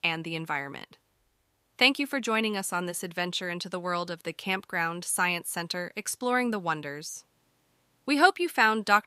and the environment. Thank you for joining us on this adventure into the world of the Campground Science Center, exploring the wonders. We hope you found